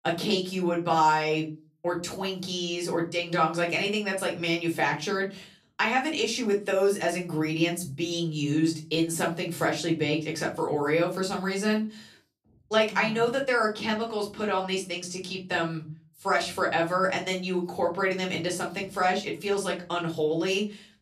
a cake you would buy, or Twinkies or Ding Dongs, like anything that's like manufactured. I have an issue with those as ingredients being used in something freshly baked, except for Oreo for some reason. Like, mm. I know that there are chemicals put on these things to keep them. Fresh forever, and then you incorporating them into something fresh, it feels like unholy.